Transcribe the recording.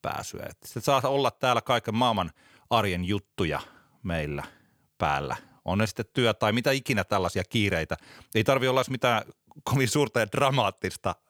pääsyä. Et sitä saa olla täällä kaiken maailman arjen juttuja meillä päällä. On ne sitten työ tai mitä ikinä tällaisia kiireitä. Ei tarvi olla edes mitään kovin suurta ja dramaattista